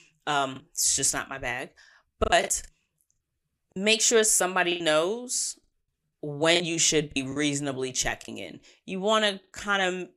it's just not my bag. But make sure somebody knows when you should be reasonably checking in. You wanna kind